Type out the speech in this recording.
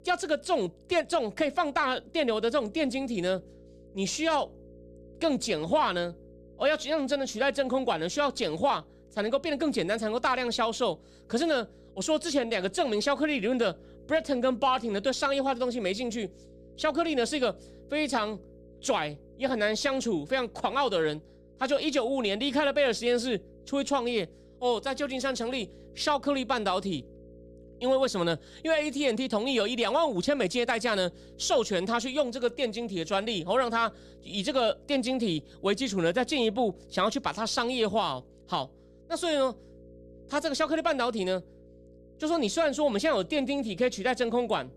要这个重电这种可以放大电流的这种电晶体呢，你需要。更简化呢？而、哦、要让真的取代真空管呢，需要简化才能够变得更简单，才能够大量销售。可是呢，我说之前两个证明肖克利理论的 Britton 跟 b a r t i n 呢，对商业化的东西没兴趣。肖克利呢，是一个非常拽，也很难相处，非常狂傲的人。他就一九五五年离开了贝尔实验室，出去创业。哦，在旧金山成立肖克利半导体。因为为什么呢？因为 AT&T 同意有以两万五千美金的代价呢，授权他去用这个电晶体的专利，然后让他以这个电晶体为基础呢，再进一步想要去把它商业化。哦。好，那所以呢，他这个肖克利半导体呢，就说你虽然说我们现在有电晶体可以取代真空管